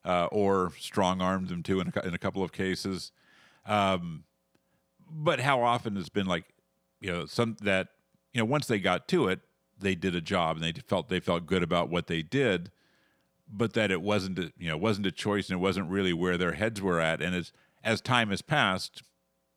or strong armed them to. In a, in a couple of cases, um, but how often has been like you know some that you know once they got to it, they did a job and they felt they felt good about what they did, but that it wasn't a, you know it wasn't a choice and it wasn't really where their heads were at, and it's. As time has passed,